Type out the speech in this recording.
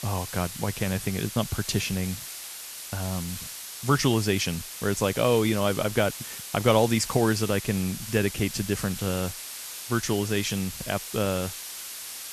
uh, oh god why can't I think it? it's not partitioning. Um, Virtualization, where it's like, oh, you know, I've I've got I've got all these cores that I can dedicate to different uh virtualization app uh,